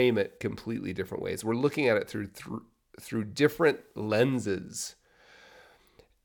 it completely different ways. We're looking at it through through through different lenses.